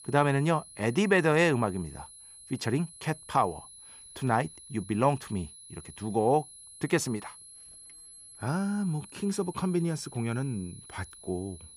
그 다음에는 요 에디 베더의 음악입니다. 피처링 캣 파워, 투나잇 유 빌롱 투미 이렇게 두곡 듣겠습니다. 아, 뭐 킹스 오브 컨비니언스 공연은 봤고,